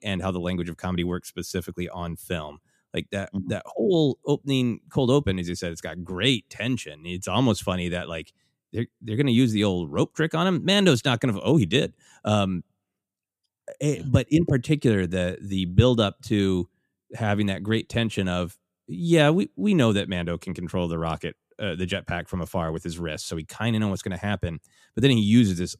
and how the language of comedy works specifically on film like that, that whole opening cold open, as you said, it's got great tension. It's almost funny that like they're they're going to use the old rope trick on him. Mando's not going to. Oh, he did. Um, but in particular, the the build up to having that great tension of yeah, we we know that Mando can control the rocket, uh, the jetpack from afar with his wrist, so we kind of know what's going to happen. But then he uses this